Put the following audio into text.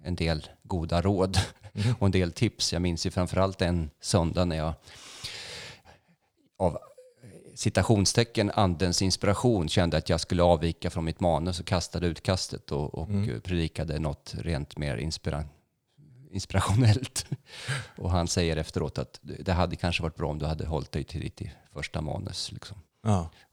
en del goda råd mm. och en del tips. Jag minns ju framförallt en söndag när jag, av citationstecken, andens inspiration, kände att jag skulle avvika från mitt manus och kastade utkastet och, och mm. predikade något rent mer inspira- inspirationellt. Och han säger efteråt att det hade kanske varit bra om du hade hållit dig till ditt första manus. Liksom. Ah.